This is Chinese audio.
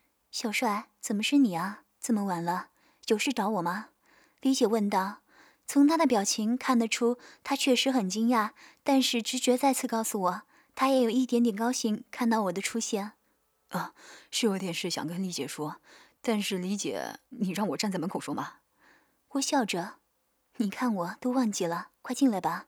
小帅，怎么是你啊？这么晚了，有事找我吗？李姐问道。从他的表情看得出，他确实很惊讶，但是直觉再次告诉我，他也有一点点高兴看到我的出现。啊，是有点事想跟李姐说，但是李姐，你让我站在门口说吗？我笑着，你看我都忘记了，快进来吧